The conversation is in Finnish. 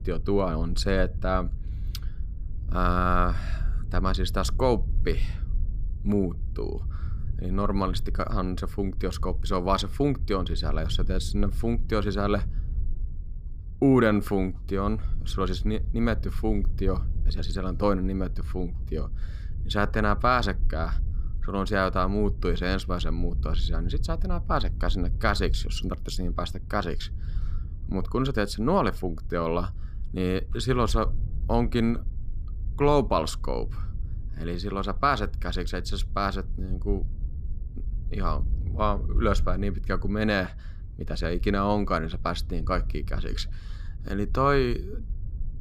tuo, on se, että ää, tämä siis tämä skouppi muuttuu. Eli normaalisti on se funktioskooppi se on vain se funktion sisällä. Jos sä teet sinne funktion sisälle uuden funktion, jos sulla on siis nimetty funktio ja siellä on toinen nimetty funktio, niin sä et enää pääsekään sulla on siellä jotain muuttuja se ensimmäisen muuttuja, sisään, niin sit sä et enää sinne käsiksi, jos sun tarvitsisi niin päästä käsiksi. Mutta kun sä teet sen nuolifunktiolla, niin silloin se onkin global scope. Eli silloin sä pääset käsiksi, että asiassa pääset niin kuin ihan vaan ylöspäin niin pitkään kuin menee, mitä se ikinä onkaan, niin sä pääset kaikkiin käsiksi. Eli toi